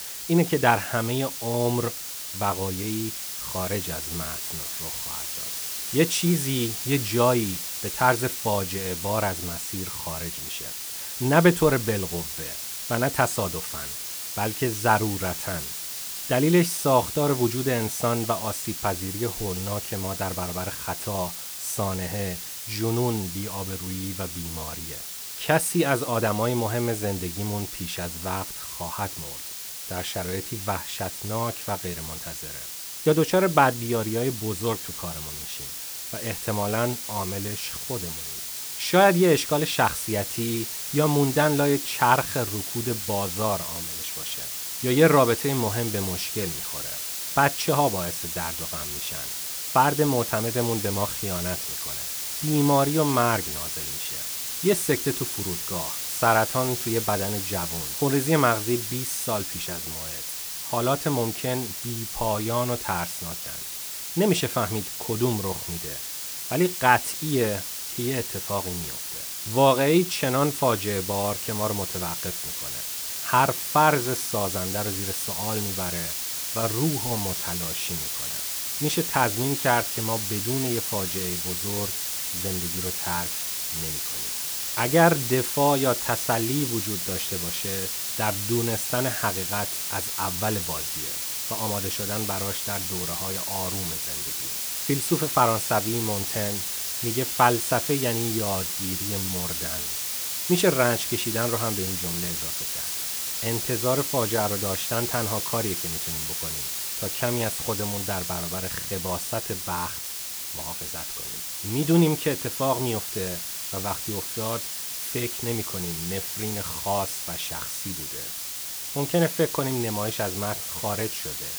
اینه که در همه عمر وقایعی خارج از متن رخ خواهد داد. یه چیزی، یه جایی به طرز فاجعه بار از مسیر خارج میشه. نه به طور بلغوه و نه تصادفن بلکه ضرورتن دلیلش ساختار وجود انسان و آسیبپذیری هولناک ما در برابر خطا، سانهه، جنون، بی و بیماریه. کسی از آدمای مهم زندگیمون پیش از وقت خواهد مرد در شرایطی وحشتناک و غیرمنتظره. یا دچار بدبیاری های بزرگ تو کارمون میشیم و احتمالا عاملش خودمونیم. شاید یه اشکال شخصیتی یا موندن لای چرخ رکود بازار عاملش باشه. یا یه رابطه مهم به مشکل میخوره. بچه ها باعث درد و غم میشن. فرد معتمدمون به ما خیانت میکنه. بیماری و مرگ نازل میشه. یه سکته تو فرودگاه، سرطان توی بدن جوان، خونریزی مغزی 20 سال پیش از موعد. حالات ممکن بیپایان و ترسناکن. نمیشه فهمید کدوم رخ میده. ولی قطعیه که یه اتفاقی میفته. واقعی چنان فاجعه بار که ما رو متوقف میکنه. هر فرض سازنده رو زیر سوال میبره و روح و متلاشی میکنه. میشه تضمین کرد که ما بدون یه فاجعه بزرگ زندگی رو ترک نمی کنیم. اگر دفاع یا تسلی وجود داشته باشه در دونستن حقیقت از اول بازیه و آماده شدن براش در دوره های آروم زندگی. فیلسوف فرانسوی مونتن میگه فلسفه یعنی یادگیری مردن. میشه رنج کشیدن رو هم به این جمله اضافه کرد. انتظار فاجعه رو داشتن تنها کاریه که میتونیم بکنیم تا کمی از خودمون در برابر خباست بخت محافظت کنیم میدونیم که اتفاق میفته و وقتی افتاد فکر نمیکنیم نفرین خاص و شخصی بوده ممکنه فکر کنیم نمایش از متن خارج شده